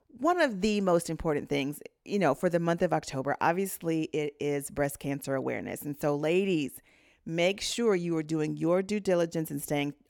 one of the most important things, you know, for the month of October, obviously, it is breast cancer awareness. And so, ladies, make sure you are doing your due diligence and staying